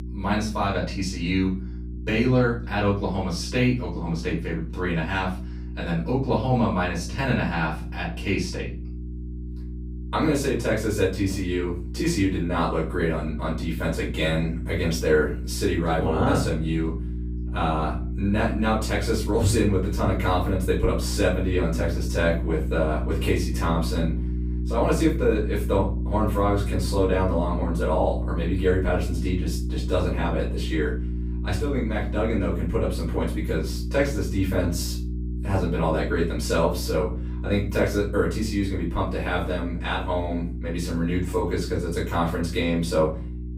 minus five at TCU, Baylor at Oklahoma State. Oklahoma State favored three and a half, and then Oklahoma minus ten and a half at K State. I'm going to say Texas at TCU. TCU did not look great on on defense again against their city rival SMU. Uh, now Texas rolls in with a ton of confidence. They put up seventy on Texas Tech with uh, with Casey Thompson. So I want to see if the if the Horn Frogs can slow down the Longhorns at all, or maybe Gary Patterson's D just just doesn't have it this year. I still think Max Duggan though can put up some points because Texas' defense hasn't been all that great themselves. So I think Texas or TCU is going to be pumped to have them at home. Maybe some renewed focus because it's a conference game. So